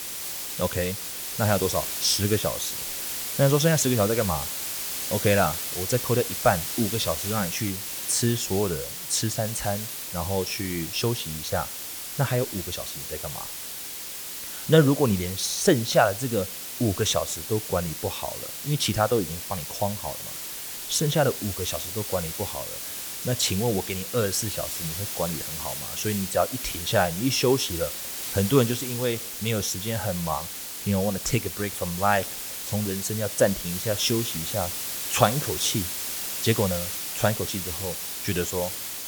，OK，那还有多少？十个小时，那说剩下十个小时在干嘛？OK 啦，我再扣掉一半，五个小时让你去吃所有的吃三餐，然后去休息一下，那还有五个小时你在干嘛？那如果你连剩下的这个五个小时都管理不好了，因为其他都已经帮你框好了嘛，剩下的五个小时都管理不好了，那请问我给你二十四小时，你会管理得很好吗？所以你只要一停下来，你一休息了，很多人就是因为没有时间很忙，因为 w a take a break from life，从人生要暂停一下休息一下，喘一口气，结果呢，喘一口气之后，觉得说